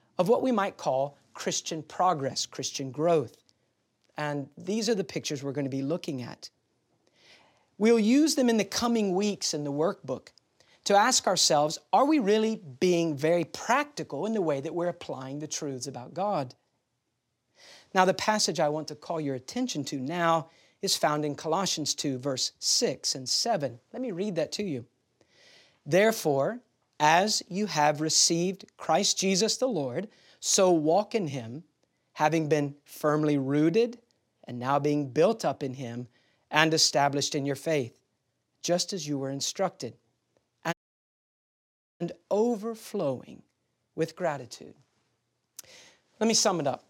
Of what we might call Christian progress, Christian growth. And these are the pictures we're going to be looking at. We'll use them in the coming weeks in the workbook to ask ourselves are we really being very practical in the way that we're applying the truths about God? Now, the passage I want to call your attention to now is found in Colossians 2, verse 6 and 7. Let me read that to you. Therefore, as you have received Christ Jesus the Lord, so walk in Him, having been firmly rooted and now being built up in Him and established in your faith, just as you were instructed, and overflowing with gratitude. Let me sum it up.